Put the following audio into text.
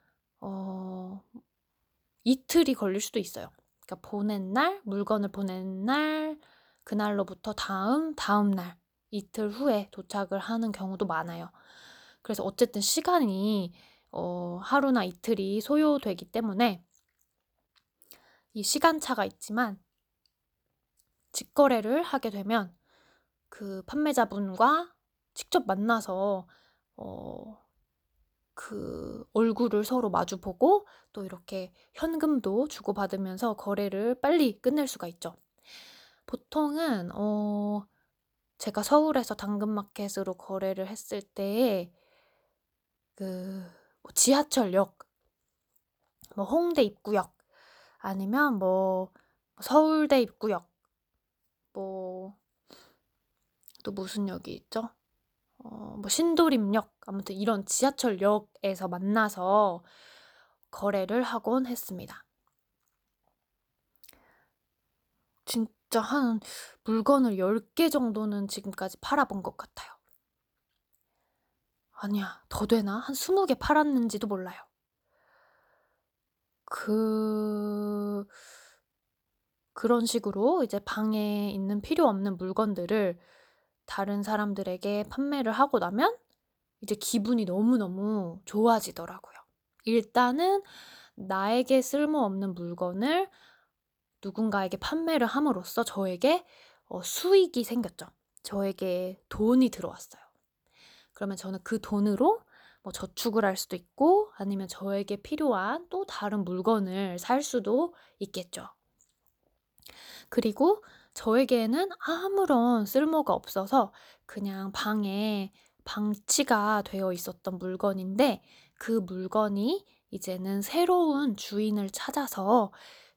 어 이틀이 걸릴 수도 있어요. 그 그러니까 보낸 날, 물건을 보낸 날그 날로부터 다음, 다음 날, 이틀 후에 도착을 하는 경우도 많아요. 그래서 어쨌든 시간이 어 하루나 이틀이 소요되기 때문에 이 시간차가 있지만 직거래를 하게 되면 그 판매자분과 직접 만나서 어그 얼굴을 서로 마주보고 또 이렇게 현금도 주고 받으면서 거래를 빨리 끝낼 수가 있죠. 보통은 어 제가 서울에서 당근마켓으로 거래를 했을 때그 뭐 지하철역 뭐 홍대입구역 아니면 뭐 서울대입구역 뭐또 무슨 역이 있죠? 어, 뭐, 신도림역, 아무튼 이런 지하철역에서 만나서 거래를 하곤 했습니다. 진짜 한 물건을 10개 정도는 지금까지 팔아본 것 같아요. 아니야, 더 되나? 한 20개 팔았는지도 몰라요. 그... 그런 식으로 이제 방에 있는 필요없는 물건들을 다른 사람들에게 판매를 하고 나면 이제 기분이 너무너무 좋아지더라고요. 일단은 나에게 쓸모없는 물건을 누군가에게 판매를 함으로써 저에게 수익이 생겼죠. 저에게 돈이 들어왔어요. 그러면 저는 그 돈으로 뭐 저축을 할 수도 있고 아니면 저에게 필요한 또 다른 물건을 살 수도 있겠죠. 그리고 저에게는 아무런 쓸모가 없어서 그냥 방에 방치가 되어 있었던 물건인데 그 물건이 이제는 새로운 주인을 찾아서